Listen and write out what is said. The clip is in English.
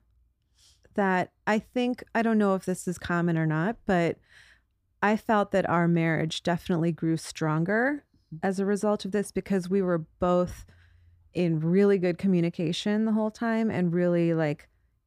that I think, I don't know if this is common or not, but I felt that our marriage definitely grew stronger as a result of this because we were both in really good communication the whole time and really like